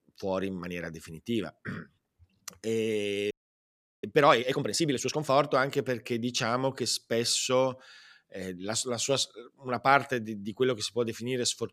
fuori in maniera definitiva. E, però è, è comprensibile il suo sconforto anche perché diciamo che spesso... Eh, la, la sua, una parte di, di quello che si può definire